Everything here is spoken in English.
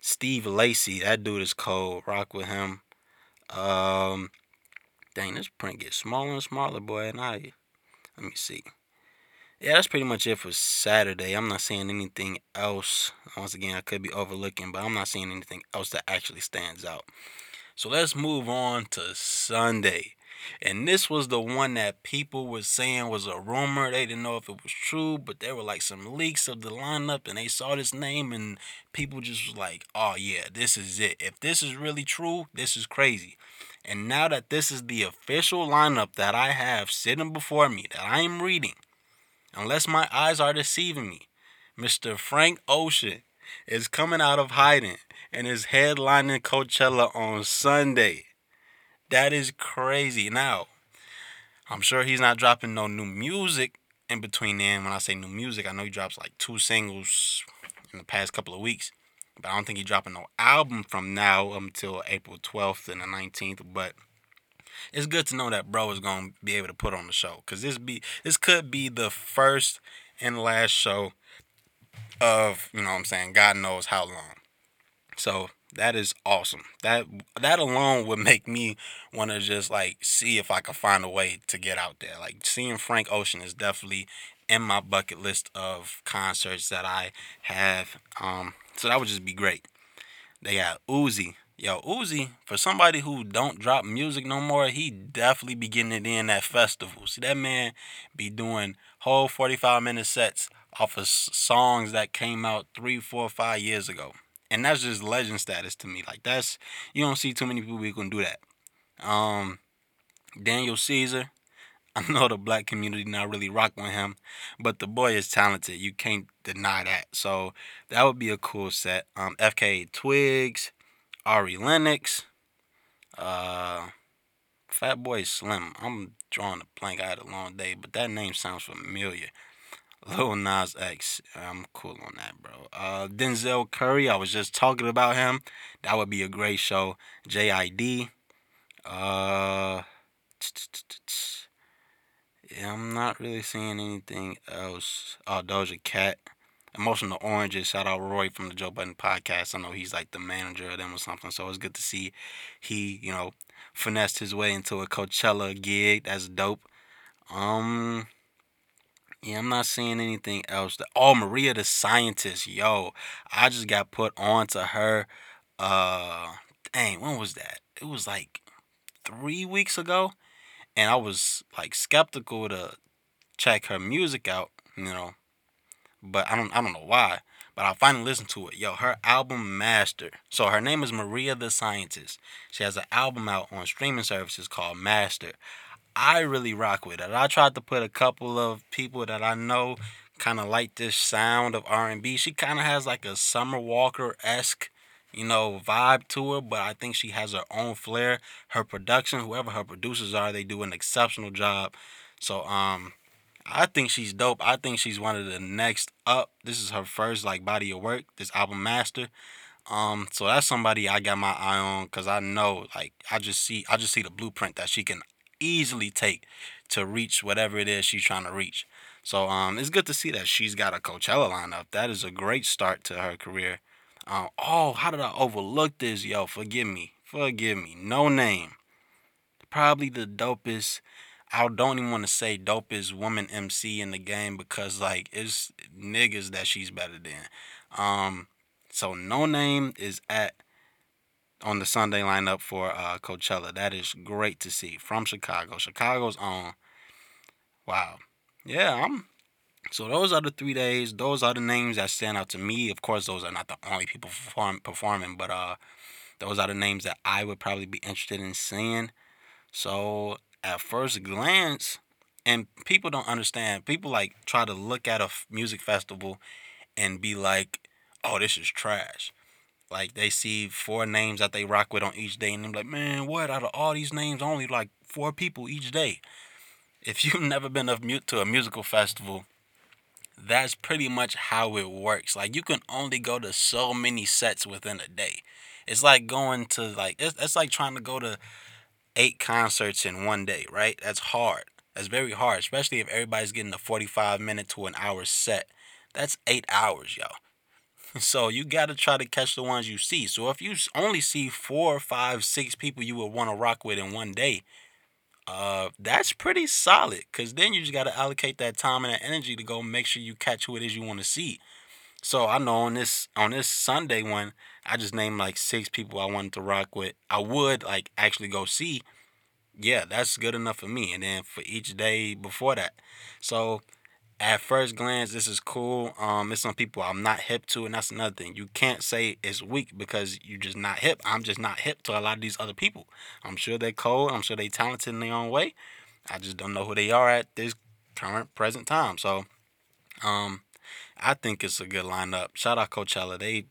steve lacy that dude is cold rock with him um dang this print gets smaller and smaller boy and i let me see yeah that's pretty much it for saturday i'm not seeing anything else once again i could be overlooking but i'm not seeing anything else that actually stands out so let's move on to sunday and this was the one that people were saying was a rumor they didn't know if it was true but there were like some leaks of the lineup and they saw this name and people just was like oh yeah this is it if this is really true this is crazy and now that this is the official lineup that i have sitting before me that i am reading unless my eyes are deceiving me mr frank ocean is coming out of hiding and is headlining coachella on sunday that is crazy. Now, I'm sure he's not dropping no new music in between then. When I say new music, I know he drops like two singles in the past couple of weeks. But I don't think he's dropping no album from now until April twelfth and the nineteenth. But it's good to know that bro is gonna be able to put on the show. Cause this be this could be the first and last show of, you know what I'm saying, God knows how long. So that is awesome. That that alone would make me want to just like see if I could find a way to get out there. Like seeing Frank Ocean is definitely in my bucket list of concerts that I have um, so that would just be great. They got Uzi. Yo, Uzi for somebody who don't drop music no more, he definitely be getting it in that festival. See that man be doing whole 45 minute sets off of s- songs that came out 3 4 5 years ago. And that's just legend status to me. Like that's you don't see too many people. who can do that. Um, Daniel Caesar. I know the black community not really rock with him, but the boy is talented. You can't deny that. So that would be a cool set. Um, F.K. Twigs, Ari Lennox, uh, Fat Boy Slim. I'm drawing a plank, I had a long day, but that name sounds familiar. Lil' Nas X. I'm cool on that, bro. Uh Denzel Curry. I was just talking about him. That would be a great show. J.I.D. Uh. I'm not really seeing anything else. Oh, Doja Cat. Emotional Oranges. Shout out Roy from the Joe Button Podcast. I know he's like the manager of them or something. So it's good to see he, you know, finessed his way into a Coachella gig. That's dope. Um Yeah, I'm not seeing anything else. Oh, Maria the Scientist, yo! I just got put on to her. Dang, when was that? It was like three weeks ago, and I was like skeptical to check her music out, you know. But I don't, I don't know why. But I finally listened to it. Yo, her album Master. So her name is Maria the Scientist. She has an album out on streaming services called Master i really rock with it i tried to put a couple of people that i know kind of like this sound of r&b she kind of has like a summer walker-esque you know vibe to her but i think she has her own flair her production whoever her producers are they do an exceptional job so um i think she's dope i think she's one of the next up this is her first like body of work this album master um so that's somebody i got my eye on because i know like i just see i just see the blueprint that she can Easily take to reach whatever it is she's trying to reach, so um it's good to see that she's got a Coachella lineup. That is a great start to her career. Uh, oh, how did I overlook this, yo? Forgive me, forgive me. No name, probably the dopest. I don't even want to say dopest woman MC in the game because like it's niggas that she's better than. Um, so No Name is at. On the Sunday lineup for uh, Coachella, that is great to see from Chicago. Chicago's on, wow, yeah, I'm. So those are the three days. Those are the names that stand out to me. Of course, those are not the only people perform- performing, but uh, those are the names that I would probably be interested in seeing. So at first glance, and people don't understand. People like try to look at a f- music festival, and be like, oh, this is trash. Like, they see four names that they rock with on each day, and they're like, man, what? Out of all these names, only like four people each day. If you've never been to a musical festival, that's pretty much how it works. Like, you can only go to so many sets within a day. It's like going to, like, it's, it's like trying to go to eight concerts in one day, right? That's hard. That's very hard, especially if everybody's getting a 45 minute to an hour set. That's eight hours, y'all. So you got to try to catch the ones you see. So if you only see four or five six people you would want to rock with in one day, uh that's pretty solid cuz then you just got to allocate that time and that energy to go make sure you catch who it is you want to see. So I know on this on this Sunday one, I just named like six people I wanted to rock with. I would like actually go see. Yeah, that's good enough for me. And then for each day before that. So at first glance this is cool. Um there's some people I'm not hip to and that's another thing. You can't say it's weak because you are just not hip. I'm just not hip to a lot of these other people. I'm sure they're cold, I'm sure they're talented in their own way. I just don't know who they are at this current present time. So um I think it's a good lineup. Shout out Coachella. They